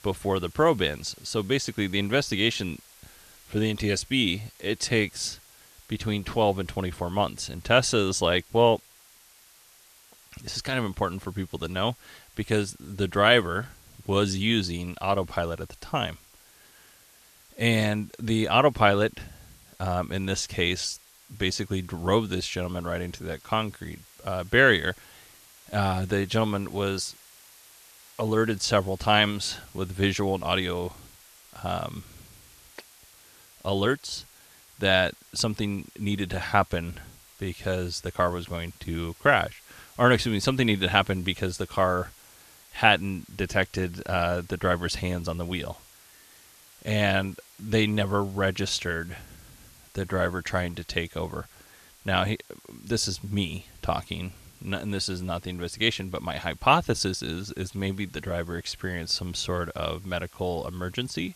before the probe ends. so basically the investigation for the ntsb, it takes between 12 and 24 months. and tessa is like, well, this is kind of important for people to know because the driver was using autopilot at the time. and the autopilot, um, in this case, basically drove this gentleman right into that concrete uh, barrier. Uh, the gentleman was alerted several times with visual and audio um, alerts that something needed to happen because the car was going to crash. Or, excuse me, something needed to happen because the car hadn't detected uh, the driver's hands on the wheel. And they never registered the driver trying to take over. Now, he, this is me talking. And this is not the investigation, but my hypothesis is is maybe the driver experienced some sort of medical emergency